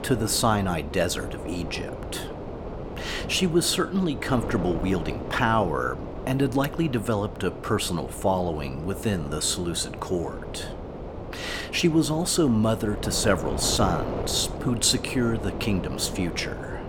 to the Sinai Desert of Egypt. She was certainly comfortable wielding power and had likely developed a personal following within the Seleucid court. She was also mother to several sons who'd secure the kingdom's future.